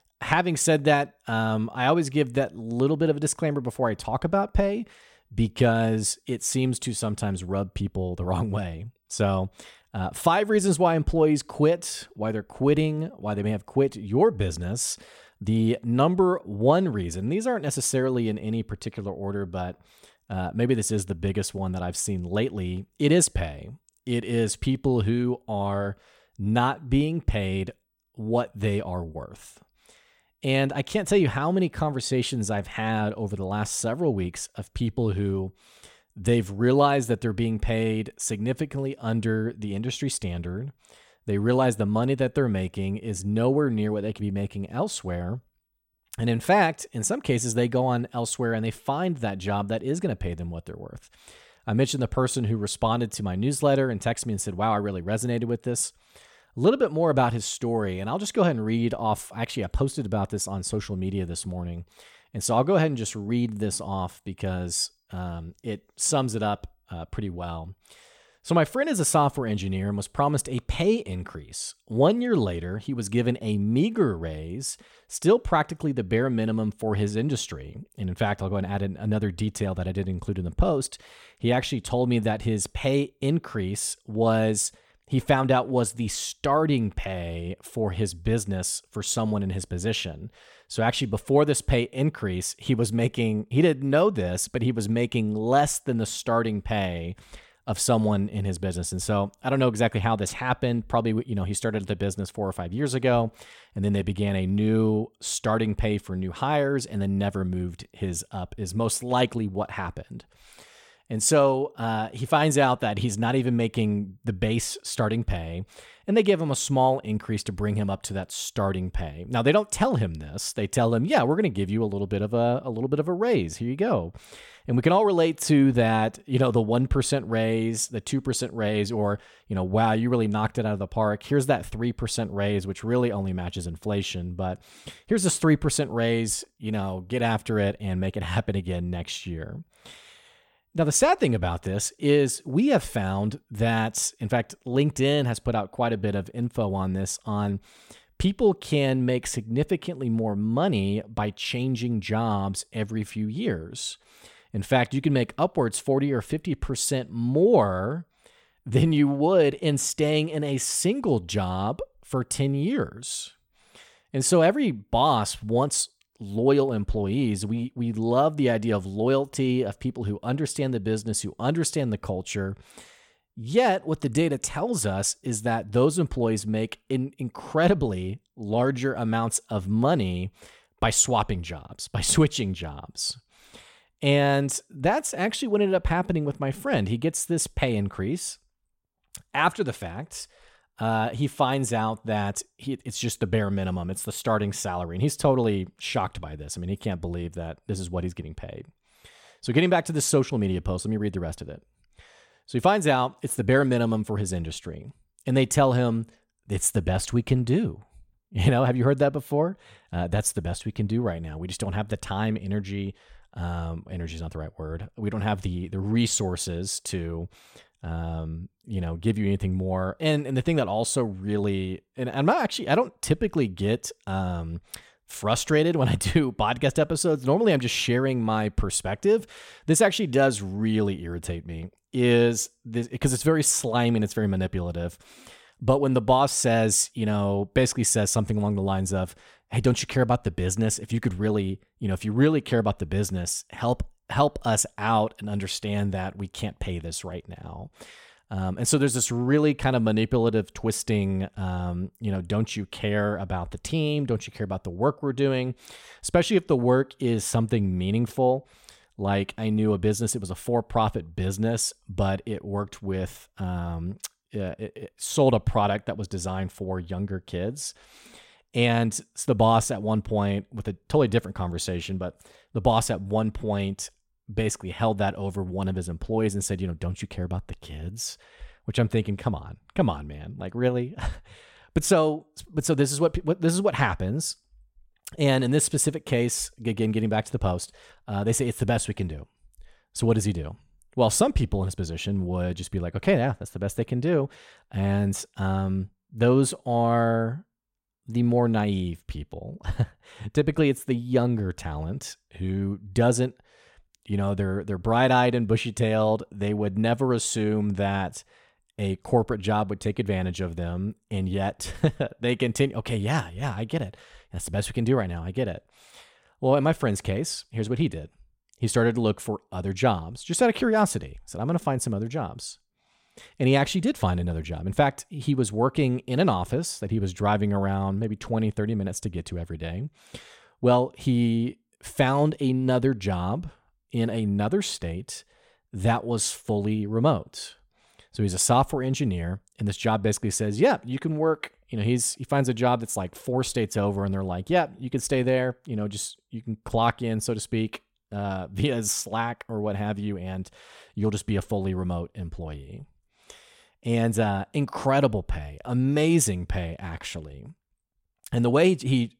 Having said that, um, I always give that little bit of a disclaimer before I talk about pay because it seems to sometimes rub people the wrong way. So, uh, five reasons why employees quit, why they're quitting, why they may have quit your business. The number one reason, these aren't necessarily in any particular order, but uh, maybe this is the biggest one that I've seen lately it is pay, it is people who are not being paid what they are worth. And I can't tell you how many conversations I've had over the last several weeks of people who they've realized that they're being paid significantly under the industry standard. They realize the money that they're making is nowhere near what they could be making elsewhere. And in fact, in some cases, they go on elsewhere and they find that job that is going to pay them what they're worth. I mentioned the person who responded to my newsletter and texted me and said, wow, I really resonated with this a little bit more about his story and i'll just go ahead and read off actually i posted about this on social media this morning and so i'll go ahead and just read this off because um, it sums it up uh, pretty well so my friend is a software engineer and was promised a pay increase one year later he was given a meager raise still practically the bare minimum for his industry and in fact i'll go ahead and add in another detail that i didn't include in the post he actually told me that his pay increase was he found out was the starting pay for his business for someone in his position. So, actually, before this pay increase, he was making, he didn't know this, but he was making less than the starting pay of someone in his business. And so, I don't know exactly how this happened. Probably, you know, he started the business four or five years ago, and then they began a new starting pay for new hires, and then never moved his up, is most likely what happened. And so uh, he finds out that he's not even making the base starting pay, and they give him a small increase to bring him up to that starting pay. Now they don't tell him this; they tell him, "Yeah, we're going to give you a little bit of a, a little bit of a raise. Here you go." And we can all relate to that—you know, the one percent raise, the two percent raise, or you know, wow, you really knocked it out of the park. Here's that three percent raise, which really only matches inflation. But here's this three percent raise—you know, get after it and make it happen again next year. Now, the sad thing about this is we have found that, in fact, LinkedIn has put out quite a bit of info on this, on people can make significantly more money by changing jobs every few years. In fact, you can make upwards 40 or 50% more than you would in staying in a single job for 10 years. And so every boss wants loyal employees we we love the idea of loyalty of people who understand the business who understand the culture yet what the data tells us is that those employees make an incredibly larger amounts of money by swapping jobs by switching jobs and that's actually what ended up happening with my friend he gets this pay increase after the facts uh, he finds out that he, it's just the bare minimum it's the starting salary and he's totally shocked by this i mean he can't believe that this is what he's getting paid so getting back to the social media post let me read the rest of it so he finds out it's the bare minimum for his industry and they tell him it's the best we can do you know have you heard that before uh, that's the best we can do right now we just don't have the time energy um, energy is not the right word we don't have the the resources to Um, you know, give you anything more, and and the thing that also really, and I'm not actually, I don't typically get um frustrated when I do podcast episodes. Normally, I'm just sharing my perspective. This actually does really irritate me, is this because it's very slimy and it's very manipulative. But when the boss says, you know, basically says something along the lines of, "Hey, don't you care about the business? If you could really, you know, if you really care about the business, help." Help us out and understand that we can't pay this right now. Um, and so there's this really kind of manipulative twisting. Um, you know, don't you care about the team? Don't you care about the work we're doing? Especially if the work is something meaningful. Like I knew a business, it was a for profit business, but it worked with, um, it, it sold a product that was designed for younger kids. And so the boss at one point, with a totally different conversation, but the boss at one point, Basically held that over one of his employees and said, "You know, don't you care about the kids?" Which I'm thinking, "Come on, come on, man, like really." but so, but so, this is what this is what happens. And in this specific case, again, getting back to the post, uh, they say it's the best we can do. So what does he do? Well, some people in his position would just be like, "Okay, yeah, that's the best they can do." And um, those are the more naive people. Typically, it's the younger talent who doesn't you know they're they're bright-eyed and bushy-tailed they would never assume that a corporate job would take advantage of them and yet they continue okay yeah yeah i get it that's the best we can do right now i get it well in my friend's case here's what he did he started to look for other jobs just out of curiosity he said i'm going to find some other jobs and he actually did find another job in fact he was working in an office that he was driving around maybe 20 30 minutes to get to every day well he found another job in another state that was fully remote so he's a software engineer and this job basically says yeah you can work you know he's he finds a job that's like four states over and they're like yeah you can stay there you know just you can clock in so to speak uh, via slack or what have you and you'll just be a fully remote employee and uh, incredible pay amazing pay actually and the way he